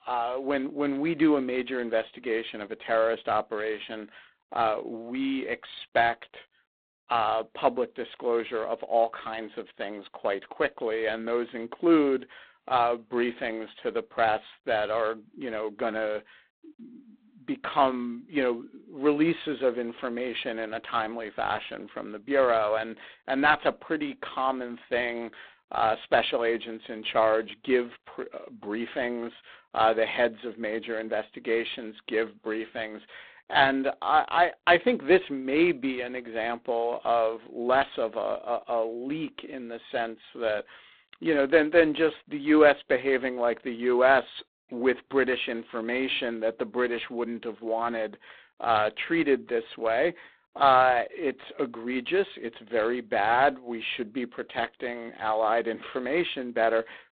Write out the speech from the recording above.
when when we do a major investigation of a terrorist operation, uh, we expect. Uh, public disclosure of all kinds of things quite quickly. And those include, uh, briefings to the press that are, you know, gonna become, you know, releases of information in a timely fashion from the Bureau. And, and that's a pretty common thing. Uh, special agents in charge give pr- briefings. Uh, the heads of major investigations give briefings. And I, I I think this may be an example of less of a, a, a leak in the sense that, you know, than just the US behaving like the US with British information that the British wouldn't have wanted uh, treated this way. Uh, it's egregious, it's very bad, we should be protecting Allied information better,